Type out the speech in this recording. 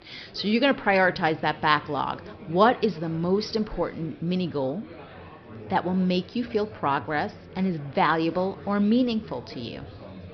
So you're going to prioritize that backlog. What is the most important mini goal that will make you feel progress and is valuable or meaningful to you?